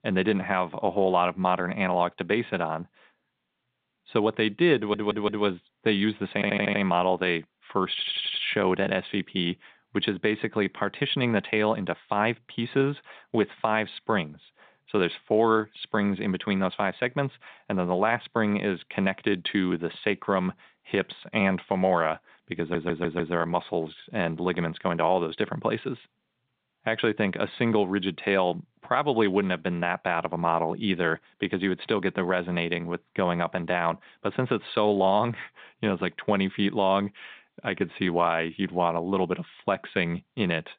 and they didn't have a whole lot of modern analog to base it on. So, what they did was they used the same model they first showed at SVP, which is basically partitioning the tail into five pieces with five springs. So, there's four springs in between those five segments, and then the last spring is connected to the sacrum, hips, and femora because there are muscles and ligaments going to all those different places. I actually think a single rigid tail probably wouldn't have been that bad of a model either, because you would still get the resonating with going up and down. But since it's so long, you know, it's like 20 feet long, I could see why you'd want a little bit of flexing in it